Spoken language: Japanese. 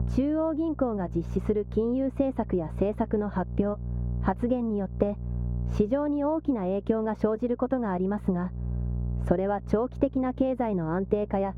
中央銀行が実施する金融政策や政策の発表、発言によって、市場に大きな影響が生じることがありますが、それは長期的な経済の安定化や